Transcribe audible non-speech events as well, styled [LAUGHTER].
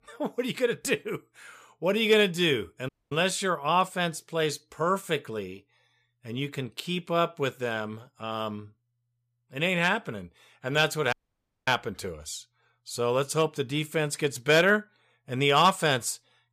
[LAUGHS] what are you going to do? [LAUGHS] what are you going to do? Unless your offense plays perfectly and you can keep up with them, um, it ain't happening. And that's what happened to us. So let's hope the defense gets better and the offense